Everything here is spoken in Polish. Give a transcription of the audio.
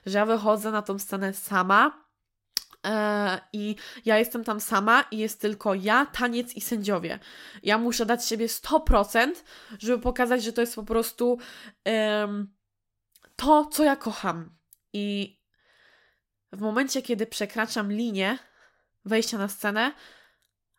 że ja wychodzę na tą scenę sama e, i ja jestem tam sama i jest tylko ja, taniec i sędziowie. Ja muszę dać siebie 100%, żeby pokazać, że to jest po prostu e, to, co ja kocham. I w momencie, kiedy przekraczam linię wejścia na scenę,